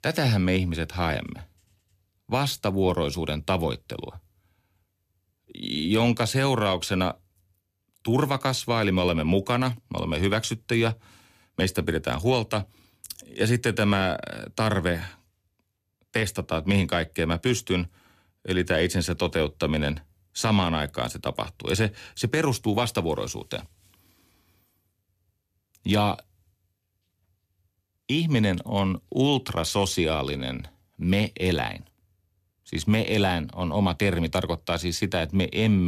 Tätähän me ihmiset haemme. Vastavuoroisuuden tavoittelua, jonka seurauksena. Turva kasvaa, eli me olemme mukana, me olemme hyväksyttyjä, meistä pidetään huolta. Ja sitten tämä tarve testata, että mihin kaikkeen mä pystyn. Eli tämä itsensä toteuttaminen samaan aikaan se tapahtuu. Ja se, se perustuu vastavuoroisuuteen. Ja ihminen on ultrasosiaalinen me eläin. Siis me eläin on oma termi, tarkoittaa siis sitä, että me